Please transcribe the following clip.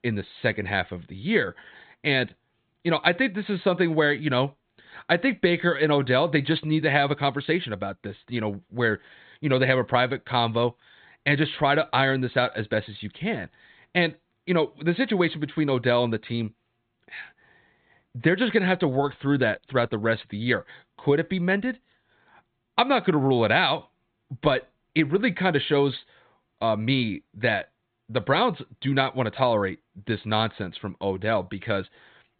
in the second half of the year. And, you know, I think this is something where, you know. I think Baker and Odell, they just need to have a conversation about this, you know, where, you know, they have a private convo and just try to iron this out as best as you can. And, you know, the situation between Odell and the team, they're just going to have to work through that throughout the rest of the year. Could it be mended? I'm not going to rule it out, but it really kind of shows uh, me that the Browns do not want to tolerate this nonsense from Odell because,